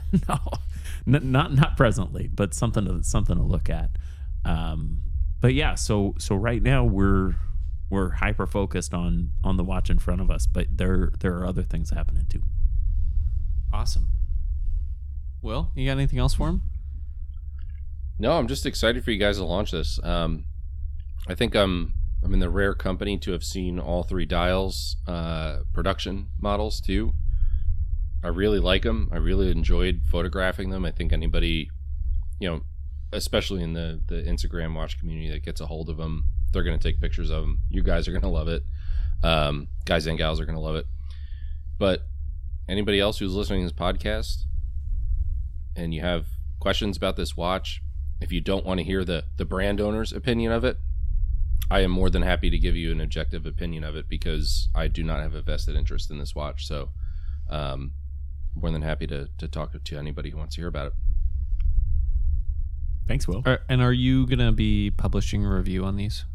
Uh, no, not, not not presently, but something to, something to look at. Um, but yeah, so so right now we're we're hyper focused on on the watch in front of us, but there there are other things happening too. Awesome. Well, you got anything else for him? No, I'm just excited for you guys to launch this. Um, I think I'm I'm in the rare company to have seen all three dials uh, production models too. I really like them. I really enjoyed photographing them. I think anybody, you know, especially in the the Instagram watch community that gets a hold of them, they're going to take pictures of them. You guys are going to love it. Um, guys and gals are going to love it. But anybody else who's listening to this podcast and you have questions about this watch, if you don't want to hear the the brand owners opinion of it, I am more than happy to give you an objective opinion of it because I do not have a vested interest in this watch. So, um, more than happy to, to talk to anybody who wants to hear about it. Thanks, Will. Right, and are you gonna be publishing a review on these?